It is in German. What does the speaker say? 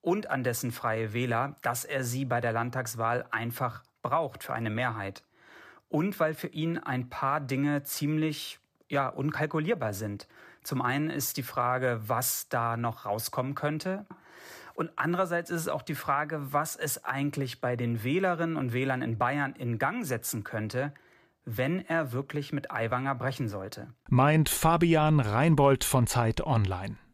und an dessen freie Wähler, dass er sie bei der Landtagswahl einfach braucht für eine Mehrheit. Und weil für ihn ein paar Dinge ziemlich, ja, unkalkulierbar sind. Zum einen ist die Frage, was da noch rauskommen könnte. Und andererseits ist es auch die Frage, was es eigentlich bei den Wählerinnen und Wählern in Bayern in Gang setzen könnte, wenn er wirklich mit Eiwanger brechen sollte. Meint Fabian Reinbold von Zeit Online.